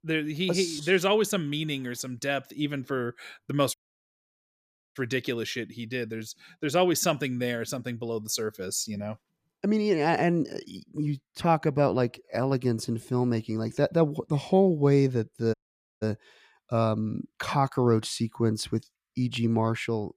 There's always some meaning or some depth, even for the most ridiculous shit he did. There's there's always something there, something below the surface, you know. I mean, and you talk about like elegance in filmmaking, like that. That the whole way that the um cockroach sequence with. E.G. Marshall